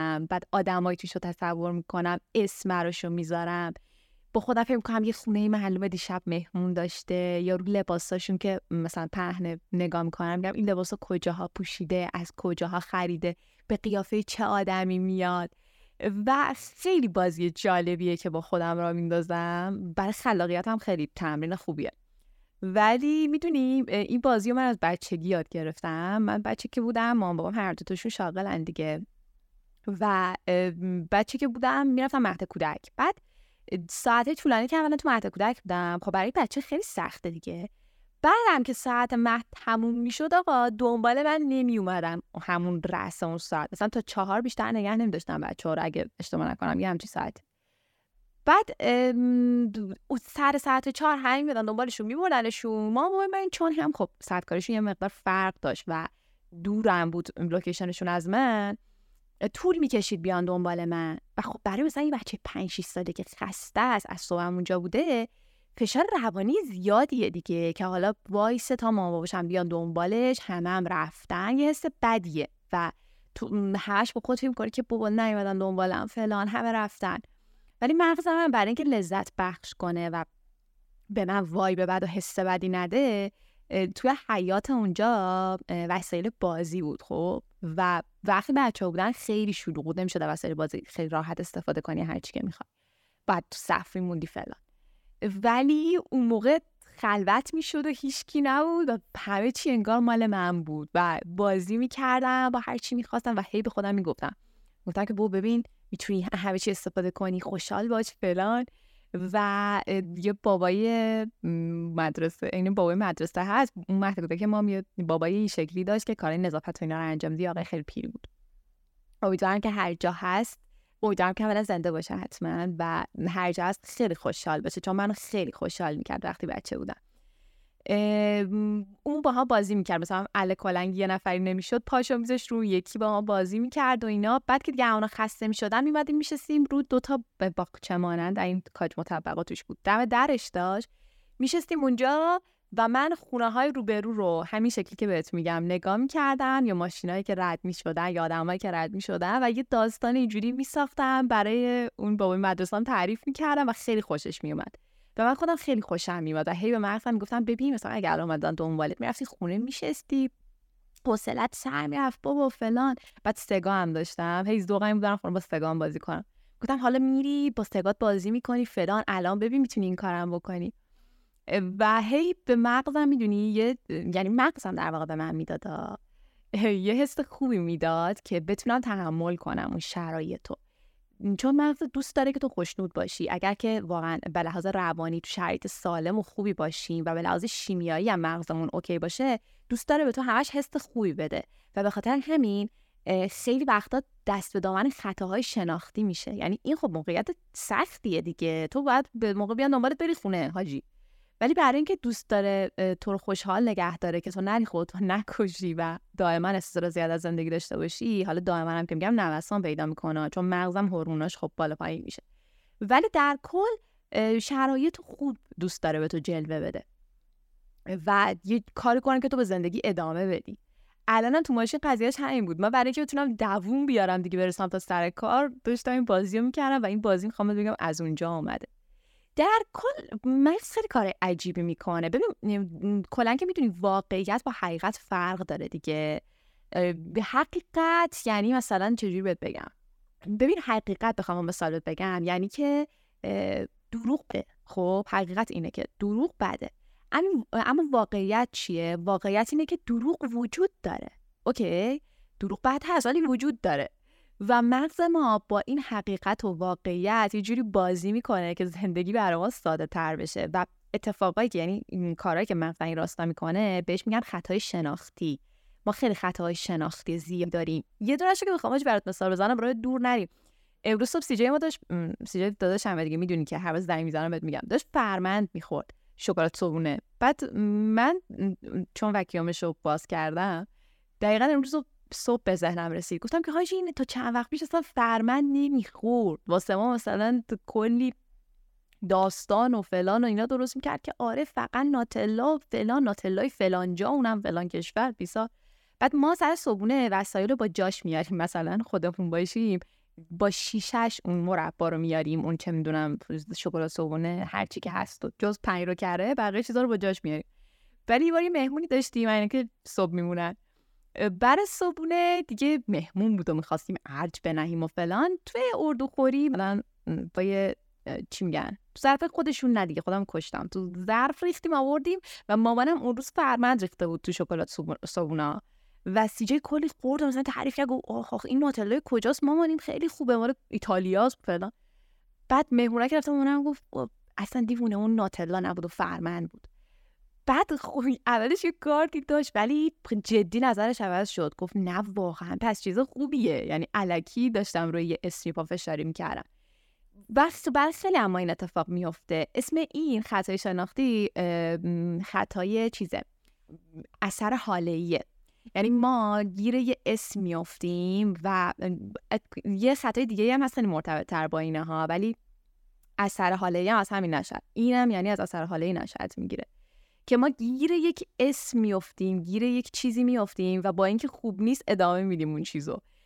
بعد آدمایی توش رو تصور میکنم اسم روشو میذارم با خودم فکر میکنم یه خونه محلوم دیشب مهمون داشته یا رو لباساشون که مثلا پهنه نگاه میکنم می این لباس کجاها پوشیده از کجاها خریده به قیافه چه آدمی میاد و خیلی بازی جالبیه که با خودم را میندازم برای خلاقیت هم خیلی تمرین خوبیه ولی میدونی این بازی رو من از بچگی یاد گرفتم من بچه که بودم ما بابا هر دو تاشون شاغلن دیگه و بچه که بودم میرفتم مهد کودک بعد ساعت طولانی که اولا تو مهد کودک بودم خب برای بچه خیلی سخته دیگه بعدم که ساعت مهد تموم می شد آقا دنبال من نمی اومدم همون رس اون ساعت مثلا تا چهار بیشتر نگه نمیداشتم داشتم بچه رو اگه اشتماع نکنم یه همچی ساعت بعد سر ساعت چهار همین بدن دنبالشون می بوردنشون. ما مهم این چون هم خب ساعت کارشون یه مقدار فرق داشت و دورم بود لوکیشنشون از من طول میکشید بیان دنبال من و خب برای مثلا این بچه پنج شیست ساله که خسته است از صبح اونجا بوده فشار روانی زیادیه دیگه که حالا وایسه تا ما با باشم بیان دنبالش همه هم رفتن یه حس بدیه و تو هش با خود فیلم کنه که بابا نیومدن دنبالم هم فلان همه رفتن ولی مغز هم برای اینکه لذت بخش کنه و به من وای به بعد و حس بدی نده توی حیات اونجا وسایل بازی بود خب و وقتی بچه ها بودن خیلی شروع قدم شده و از بازی خیلی راحت استفاده کنی هر چی که میخواد و سفری موندی فلان ولی اون موقع خلوت میشد و هیچکی نبود و همه چی انگار مال من بود و بازی میکردم با هر چی میخواستم و هی به خودم میگفتم گفتم که ببین میتونی همه چی استفاده کنی خوشحال باش فلان و یه بابای مدرسه این بابای مدرسه هست اون که ما میاد بابای این شکلی داشت که کار نظافت و اینا رو انجام دید آقای خیلی پیر بود امیدوارم که هر جا هست امیدوارم که اولا زنده باشه حتما و هر جا هست خیلی خوشحال باشه چون من خیلی خوشحال میکرد وقتی بچه بودم اون با ها بازی میکرد مثلا عله کلنگ یه نفری نمیشد پاشو میزش رو یکی با ما بازی میکرد و اینا بعد که دیگه خسته میشدن میمدیم میشستیم رو دوتا به با باکچه مانند این کاج مطبقه توش بود دم درش داشت میشستیم اونجا و من خونه های رو رو همین شکلی که بهت میگم نگاه میکردن یا ماشین هایی که رد میشدن یا آدم هایی که رد میشدن و یه داستان اینجوری میساختم برای اون بابای مدرسان تعریف میکردم و خیلی خوشش میومد و من خودم خیلی خوشم میاد هی به مغزم میگفتم ببین مثلا اگه الان اومدن دنبالت میرفتی خونه میشستی حوصلت سر میرفت بابا فلان بعد سگا هم داشتم هی دو قایم بودم خونه با سگا بازی کنم گفتم حالا میری با سگات بازی میکنی فدان الان ببین میتونی این کارم بکنی و هی به مغزم میدونی یه دو... یعنی مغزم در واقع به من میداد یه حس خوبی میداد که بتونم تحمل کنم اون شرایط تو چون مغز دوست داره که تو خوشنود باشی اگر که واقعا به لحاظ روانی تو شرایط سالم و خوبی باشیم و به لحاظ شیمیایی هم مغزمون اوکی باشه دوست داره به تو همش حس خوبی بده و به خاطر همین خیلی وقتا دست به دامن خطاهای شناختی میشه یعنی این خب موقعیت سختیه دیگه تو باید به موقع بیان دنبالت بری خونه حاجی ولی برای اینکه دوست داره تو رو خوشحال نگه داره که تو نری خود نکشی و دائما استرا زیاد از زندگی داشته باشی حالا دائما هم که میگم نوسان پیدا میکنه چون مغزم هورموناش خب بالا پایین میشه ولی در کل شرایط خوب دوست داره به تو جلوه بده و یه کاری کنه که تو به زندگی ادامه بدی الان تو ماشین قضیهش همین بود ما برای که بتونم دووم بیارم دیگه برسم تا سر کار دوست این بازیو میکردم و این بازی میخوام میگم از اونجا اومده در کل مغز خیلی کار عجیبی میکنه ببین نم... کلا که میدونید واقعیت با حقیقت فرق داره دیگه به اه... حقیقت یعنی مثلا چجوری بهت بگم ببین حقیقت بخوام مثال بگم یعنی که اه... دروغ به خب حقیقت اینه که دروغ بده اما ام واقعیت چیه واقعیت اینه که دروغ وجود داره اوکی دروغ بعد هست ولی وجود داره و مغز ما با این حقیقت و واقعیت یه جوری بازی میکنه که زندگی برای ما ساده تر بشه و اتفاقایی که یعنی این کارهایی که مغز این راستا میکنه بهش میگن خطای شناختی ما خیلی خطای شناختی زیاد داریم یه دونهشو که بخوام برات مثال بزنم برای دور نریم امروز صبح سیجای ما داشت سیجای داداش هم دیگه میدونی که هر زنگ میزنم بهت میگم داشت پرمند میخورد شکلات سرونه بعد من چون وکیامشو باز کردم دقیقا امروز صبح به ذهنم رسید گفتم که اینه تا چند وقت پیش اصلا فرمن نمیخورد واسه ما مثلا تو کلی داستان و فلان و اینا درست می کرد که آره فقط ناتلا فلان ناتلای فلان جا اونم فلان کشور بیسا بعد ما سر صبونه وسایل رو با جاش میاریم مثلا خدافون باشیم با شیشش اون مربا رو میاریم اون چه میدونم شکلات صبونه هر چی که هست و جز پنیر و کره بقیه رو با جاش میاریم ولی مهمونی داشتیم اینه که صبح میمونن بر صبونه دیگه مهمون بود و میخواستیم عرج بنهیم و فلان توی اردو خوری مثلا با یه چی میگن تو ظرف خودشون ندیگه خودم کشتم تو ظرف ریختیم آوردیم و, و مامانم اون روز فرمند ریخته بود تو شکلات صبونه و سیجه کلی خورد مثلا تعریف کرد اوه این ماتلای کجاست مامانیم خیلی خوبه مال ایتالیاس فلان بعد مهمونه که رفتم اونم گفت اصلا دیوونه اون ناتلا نبود و بود بعد خوبی اولش یه کارتی داشت ولی جدی نظرش عوض شد گفت نه واقعا پس چیز خوبیه یعنی علکی داشتم روی یه اسمی پا فشاری میکردم بخش تو بخش خیلی اما این اتفاق میفته اسم این خطای شناختی خطای چیزه اثر حالیه یعنی ما گیر یه اسم میفتیم و یه خطای دیگه هم هست خیلی مرتبط با اینها ولی اثر حالیه هم از همین نشد اینم یعنی از اثر که ما گیره یک اسم میافتیم گیره یک چیزی میافتیم و با اینکه خوب نیست ادامه میدیم اون چیزو